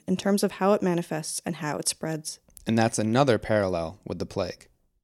in terms of how it manifests and how it spreads. And that's another parallel with the plague.